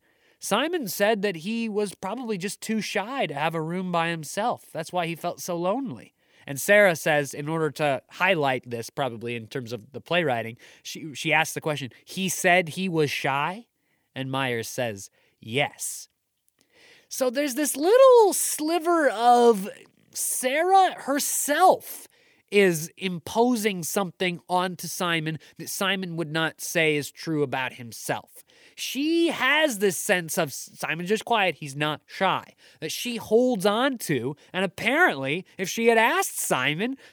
"Simon said that he was probably just too shy to have a room by himself. That's why he felt so lonely." And Sarah says, in order to highlight this probably in terms of the playwriting, she she asks the question, "He said he was shy?" And Myers says, Yes. So there's this little sliver of Sarah herself is imposing something onto Simon that Simon would not say is true about himself. She has this sense of Simon's just quiet, he's not shy, that she holds on to. And apparently, if she had asked Simon,